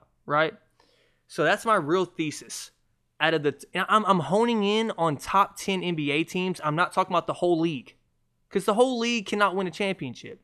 right so that's my real thesis out of the t- I'm, I'm honing in on top 10 nba teams i'm not talking about the whole league because the whole league cannot win a championship